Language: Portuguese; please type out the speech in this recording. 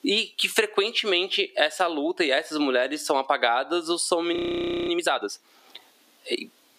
e que frequentemente essa luta e essas mulheres são apagadas ou são minimizadas